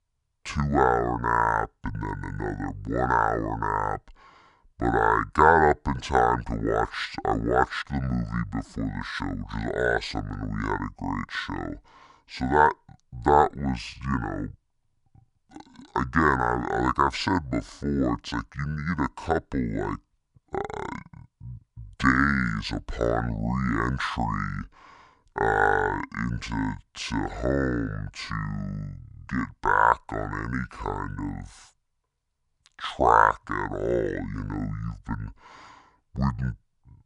hour nap and then another one hour nap. But I got up in time to watch, I watched the movie before the show, which was awesome. And we had a great show. So that, that was, you know, again, I, like I've said before, it's like you need a couple like, uh, days upon re-entry uh, into to home to get back on any kind of track at all. You know, you've been... We've been